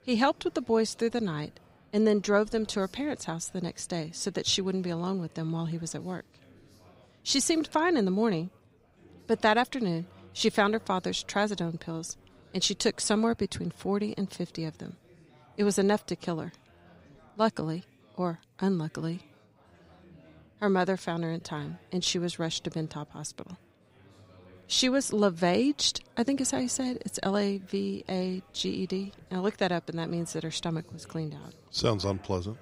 He helped with the boys through the night. And then drove them to her parents' house the next day so that she wouldn't be alone with them while he was at work. She seemed fine in the morning, but that afternoon she found her father's trazodone pills and she took somewhere between 40 and 50 of them. It was enough to kill her. Luckily, or unluckily, her mother found her in time and she was rushed to Bentop Hospital she was lavaged i think is how you said it. it's l-a-v-a-g-e-d now look that up and that means that her stomach was cleaned out sounds unpleasant